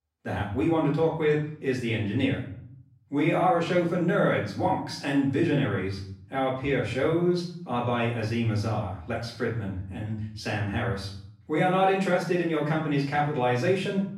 The hat we want to talk with is the engineer. We are a show for nerds, wonks, and visionaries. Our peer shows are by Azim Azhar, Lex Fridman, and Sam Harris. We are not interested in your company's capitalization,